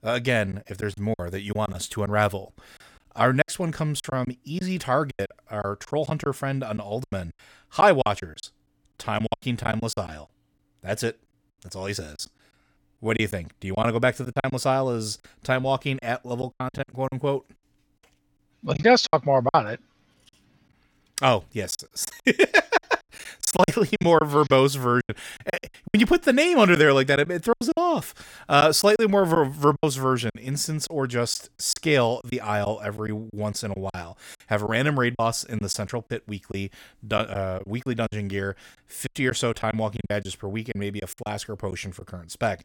again if there's more that you want us to unravel. Our next one comes from Easy Target, our troll hunter friend on Alderman. Hi Watchers, time walking Timeless Isle. That's it. That's all he says. What do you think? Do you want to go back to the Timeless Isle as time walking at level content, quote unquote? Well, he does talk more about it. Oh, yes. Slightly more verbose version. When you put the name under there like that, it throws it off. Uh, slightly more ver- verbose version. Instance or just scale the aisle every once in a while. Have a random raid boss in the central pit weekly. Uh, weekly dungeon gear, fifty or so time walking badges per week, and maybe a flask or potion for current spec.